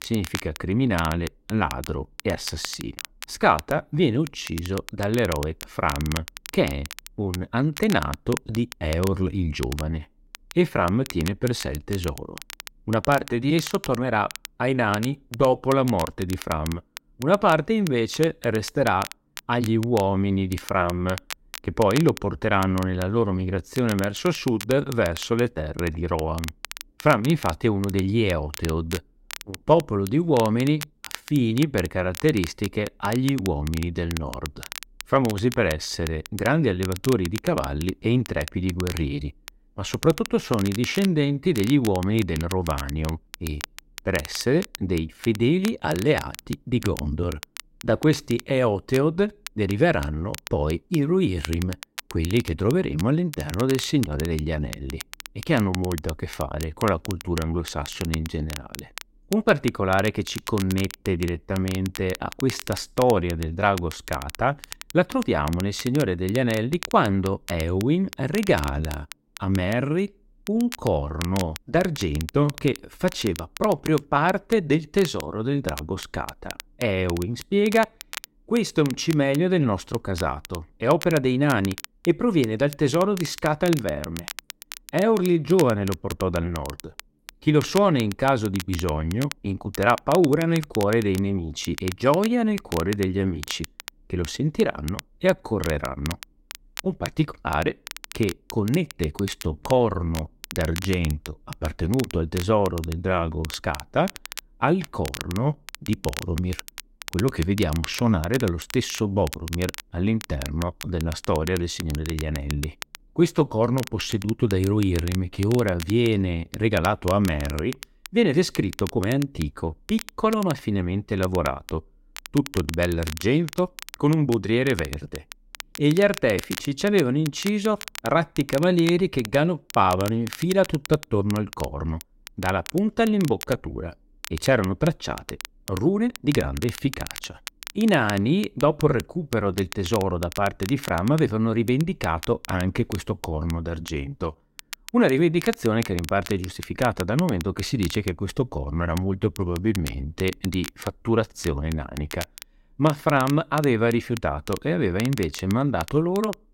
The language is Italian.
significa criminale, ladro e assassino. Skata viene ucciso dall'eroe Fram, che è un antenato di Eorl il Giovane e Fram tiene per sé il tesoro. Una parte di esso tornerà ai nani dopo la morte di Fram, una parte invece resterà agli uomini di Fram, che poi lo porteranno nella loro migrazione verso sud, verso le terre di Rohan. Fram, infatti, è uno degli Eoteod, un popolo di uomini affini per caratteristiche agli uomini del nord. Famosi per essere grandi allevatori di cavalli e intrepidi guerrieri, ma soprattutto sono i discendenti degli uomini del Rovanion e, per essere, dei fedeli alleati di Gondor. Da questi Eotheod deriveranno poi i Ruirrim, quelli che troveremo all'interno del Signore degli Anelli, e che hanno molto a che fare con la cultura anglosassone in generale. Un particolare che ci connette direttamente a questa storia del Drago Scata. La troviamo nel Signore degli Anelli quando Eowyn regala a Merry un corno d'argento che faceva proprio parte del tesoro del drago Scata. Eowyn spiega Questo è un cimelio del nostro casato. È opera dei nani e proviene dal tesoro di Scata il verme. Eorli il giovane lo portò dal nord. Chi lo suona in caso di bisogno incuterà paura nel cuore dei nemici e gioia nel cuore degli amici. Lo sentiranno e accorreranno. Un particolare che connette questo corno d'argento, appartenuto al tesoro del drago SCATA, al corno di Boromir, quello che vediamo suonare dallo stesso Boromir all'interno della storia del Signore degli Anelli. Questo corno, posseduto dai Roirim, che ora viene regalato a Merry viene descritto come antico: piccolo ma finemente lavorato, tutto di bell'argento. Con un budriere verde e gli artefici ci avevano inciso ratti cavalieri che galoppavano in fila tutto attorno al corno dalla punta all'imboccatura e c'erano tracciate rune di grande efficacia. I nani dopo il recupero del tesoro da parte di Fram avevano rivendicato anche questo corno d'argento una rivendicazione che era in parte giustificata dal momento che si dice che questo corno era molto probabilmente di fatturazione nanica ma Fram aveva rifiutato e aveva invece mandato loro